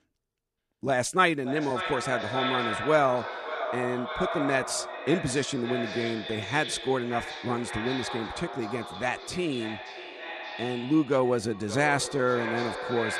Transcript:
last night, and Nimmo, of course, had the home run as well, and put the Mets in position to win the game. They had scored enough runs to win this game, particularly against that team, and Lugo was a disaster. And then, of course,